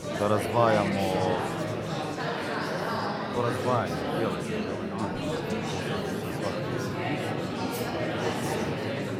Da razdvajamo to razdvajanje tjelesnoga i duhovnoga. Osobno nisam shvatio ni kod Krista, a pogotovo